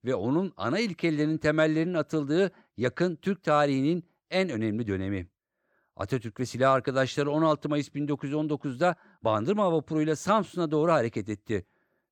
ve onun ana ilkelerinin temellerinin atıldığı yakın Türk tarihinin en önemli dönemi. Atatürk ve silah arkadaşları 16 Mayıs 1919'da Bandırma Vapuru ile Samsun'a doğru hareket etti.